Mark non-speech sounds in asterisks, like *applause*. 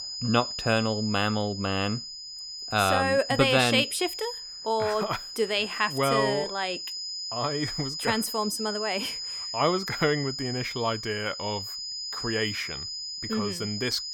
nocturnal mammal man. Um, so are they a then... shapeshifter or do they have *laughs* well... to like... I was go- transform some other way. *laughs* I was going with the initial idea of creation because mm-hmm. in this